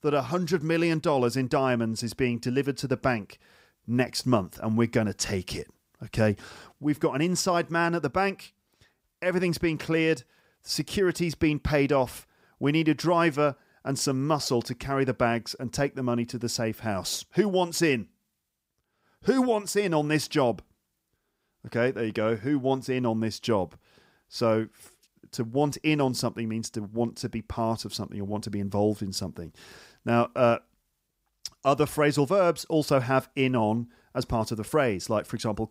that a hundred million dollars in diamonds is being delivered to the bank next month, and we're going to take it. Okay, we've got an inside man at the bank. Everything's been cleared. Security's been paid off. We need a driver. And some muscle to carry the bags and take the money to the safe house. Who wants in? Who wants in on this job? Okay, there you go. Who wants in on this job? So, f- to want in on something means to want to be part of something or want to be involved in something. Now, uh, other phrasal verbs also have in on as part of the phrase, like, for example,